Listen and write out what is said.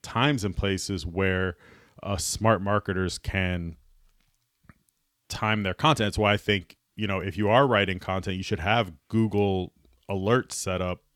times and places where uh, smart marketers can time their content. That's why I think you know if you are writing content, you should have Google alerts set up